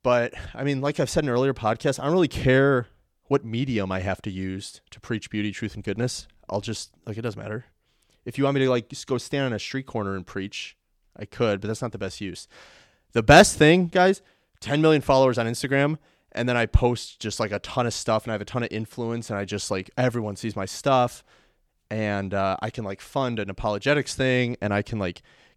but I mean, like I've said in an earlier podcasts, I don't really care what medium I have to use to preach beauty, truth, and goodness. I'll just like it doesn't matter. If you want me to like just go stand on a street corner and preach, I could, but that's not the best use. The best thing, guys, 10 million followers on Instagram. And then I post just like a ton of stuff and I have a ton of influence and I just like everyone sees my stuff. And uh, I can like fund an apologetics thing and I can like